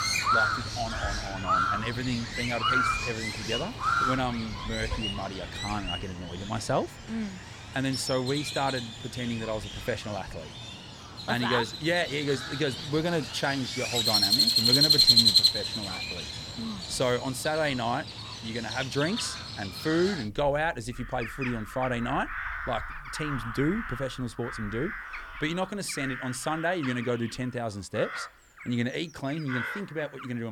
like just on, on, on, on, and everything, being able to piece everything together. But when I'm murky and muddy, I can't and I get annoyed at myself. Mm. And then so we started pretending that I was a professional athlete. What's and he that? goes, Yeah, he goes, he goes We're going to change your whole dynamic and we're going to pretend you're a professional athlete. Mm. So on Saturday night, you're going to have drinks and food and go out as if you played footy on Friday night, like teams do, professional sportsmen do. But you're not going to send it on Sunday, you're going to go do 10,000 steps and you're going to eat clean you're going to think about what you're going to do